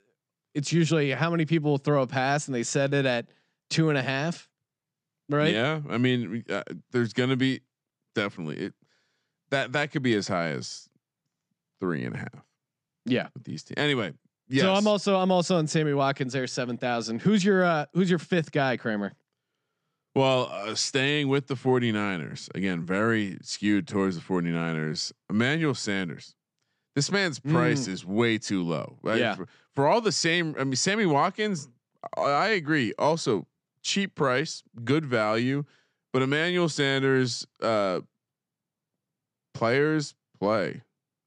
it's usually how many people throw a pass and they set it at two and a half, right? Yeah. I mean, uh, there's going to be definitely it. that. That could be as high as three and a half. Yeah. With these teams. Anyway. Yes. So I'm also I'm also on Sammy Watkins there 7,000. Who's your uh, who's your fifth guy, Kramer? Well, uh, staying with the 49ers again, very skewed towards the 49ers. Emmanuel Sanders, this man's price mm. is way too low. Right yeah. for, for all the same I mean, Sammy Watkins, I agree. Also, cheap price, good value, but Emmanuel Sanders, uh players play.